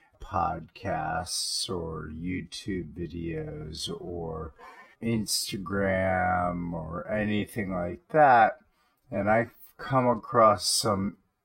podcasts or YouTube videos or Instagram or anything like that. And I've come across some